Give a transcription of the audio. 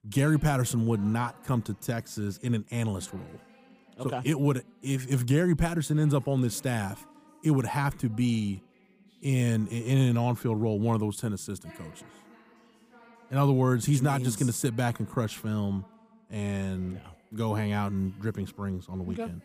Gary Patterson would not come to Texas in an analyst role. So okay. it would if, if gary patterson ends up on this staff it would have to be in in an on-field role one of those 10 assistant coaches in other words he's it not means, just going to sit back and crush film and no. go hang out in dripping springs on the okay. weekend